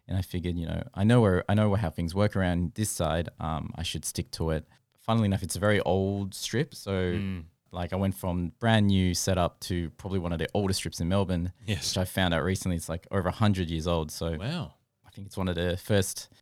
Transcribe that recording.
and I figured, you know, I know where I know how things work around this side. Um, I should stick to it. Funnily enough, it's a very old strip, so mm. like I went from brand new setup to probably one of the oldest strips in Melbourne. Yes. which I found out recently, it's like over a hundred years old. So wow, I think it's one of the first